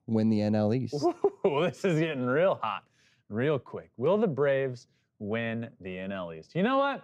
win the NL East? Well, this is getting real hot, real quick. Will the Braves win the NL East? You know what?